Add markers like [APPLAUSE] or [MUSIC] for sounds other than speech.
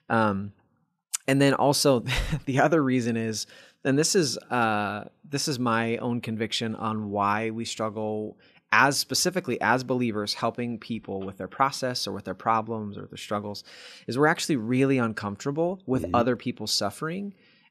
and then also, [LAUGHS] the other reason is and this is uh, this is my own conviction on why we struggle as specifically as believers helping people with their process or with their problems or their struggles is we're actually really uncomfortable with mm-hmm. other people's suffering